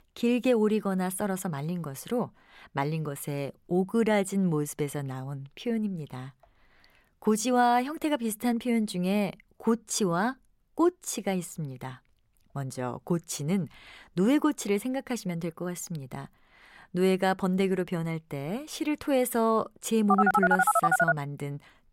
길게 오리거나 썰어서 말린 것으로 말린 것의 오그라진 모습에서 나온 표현입니다 고지와 형태가 비슷한 표현 중에 고치와 꼬치가 있습니다 먼저 고치는 노예고치를 생각하시면 될것 같습니다 노예가 번데기로 변할 때 실을 토해서 제 몸을 둘러싸서 만든